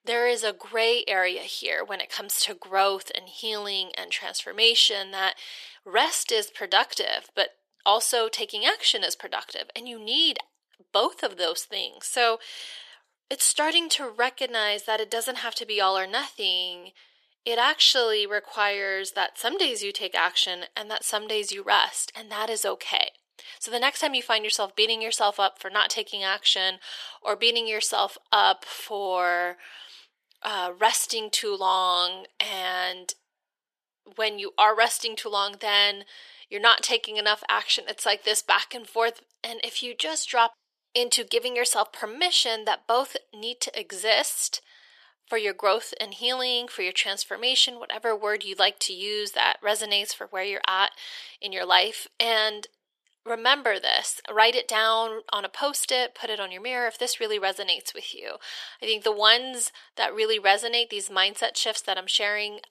there is a gray area here when it comes to growth and healing and transformation that rest is productive but also taking action is productive and you need both of those things. So it's starting to recognize that it doesn't have to be all or nothing. It actually requires that some days you take action and that some days you rest, and that is okay. So the next time you find yourself beating yourself up for not taking action or beating yourself up for uh, resting too long, and when you are resting too long, then you're not taking enough action. It's like this back and forth. And if you just drop, into giving yourself permission that both need to exist for your growth and healing, for your transformation, whatever word you like to use that resonates for where you're at in your life. And remember this, write it down on a post it, put it on your mirror if this really resonates with you. I think the ones that really resonate, these mindset shifts that I'm sharing,